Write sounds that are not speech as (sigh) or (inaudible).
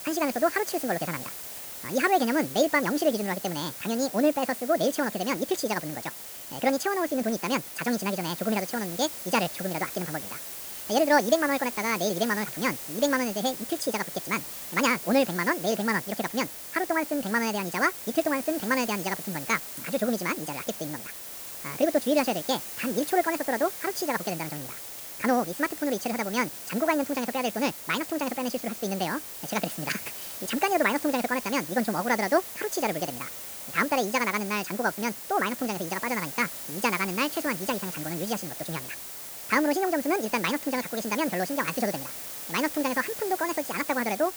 1시간을 써도 하루치를 쓴 걸로 계산합니다. 이 하루의 개념은 매일 밤 0시를 기준으로 하기 때문에 당연히 오늘 빼서 쓰고 내일 채워넣게 되면 이틀치 이자가 붙는 거죠. 그러니 채워넣을 수 있는 돈이 있다면 자정이 지나기 전에 조금이라도 채워넣는 게 이자를 조금이라도 아끼는 방법입니다. 예를 들어 200만원을 꺼냈다가 내일 200만원을 갚으면 200만원에 대해 이틀치 이자가 붙겠지만 만약 오늘 100만원, 내일 100만원 이렇게 갚으면 하루 동안 쓴 100만원에 대한 이자와 이틀 동안 쓴 100만원에 대한 이자가 붙은 거니까 아주 조금이지만 이자를 아낄 수도 있는 겁니다 아, 그리고 또 주의를 하셔야 될게단 1초를 꺼냈었더라도 하루치 이자가 붙게 된다는 점입니다 간혹 이 스마트폰으로 이체를 하다 보면 잔고가 있는 통장에서 빼야 될 돈을 마이너스 통장에서 빼는 실수를 할 수도 있는데요 네, 제가 그랬습니다 (laughs) 이 잠깐이라도 마이너스 통장에서 꺼냈다면 이건 좀 억울하더라도 하루치 이자를 물게 됩니다 다음 달에 이자가 나가는 날 잔고가 없으면 또 마이너스 통장에서 이자가 빠져나가니까 이자 나가는 날 최소한 이자 이상의 잔고는 유지하시는 것도 중요합니다. 다음으로 신용점수는 일단 마이너스 통장을 갖고 계신다면 별로 신경 안 쓰셔도 됩니다. 마이너스 통장에서 한 푼도 꺼내 쓰지 않았다고 하더라도